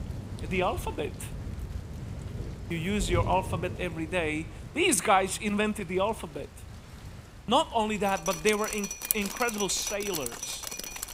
the alphabet. You use your alphabet every day. These guys invented the alphabet. Not only that, but they were in incredible sailors.